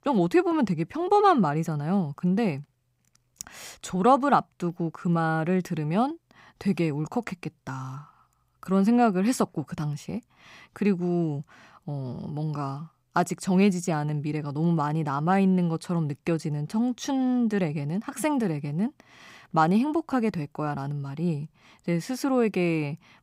좀 어떻게 보면 되게 평범한 말이잖아요. 근데 졸업을 앞두고 그 말을 들으면 되게 울컥했겠다. 그런 생각을 했었고, 그 당시에. 그리고, 어, 뭔가 아직 정해지지 않은 미래가 너무 많이 남아있는 것처럼 느껴지는 청춘들에게는, 학생들에게는, 많이 행복하게 될 거야라는 말이 내 스스로에게